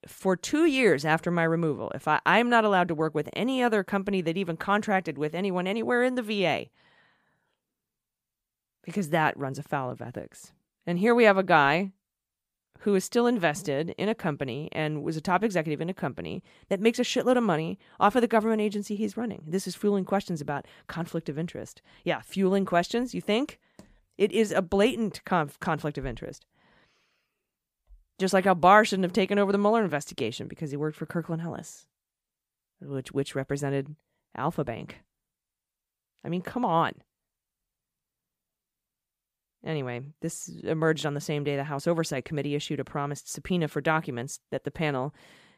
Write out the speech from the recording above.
for two years after my removal, if I, i'm not allowed to work with any other company that even contracted with anyone anywhere in the va, because that runs afoul of ethics. And here we have a guy who is still invested in a company and was a top executive in a company that makes a shitload of money off of the government agency he's running. This is fueling questions about conflict of interest. Yeah, fueling questions, you think? It is a blatant conf- conflict of interest. Just like how Barr shouldn't have taken over the Mueller investigation because he worked for Kirkland Hellas, which, which represented Alpha Bank. I mean, come on. Anyway, this emerged on the same day the House Oversight Committee issued a promised subpoena for documents that the panel